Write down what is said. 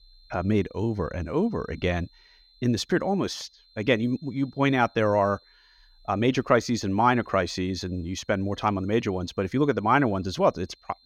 uh, made over and over again in the spirit almost again you you point out there are uh, major crises and minor crises and you spend more time on the major ones but if you look at the minor ones as well it's, pro-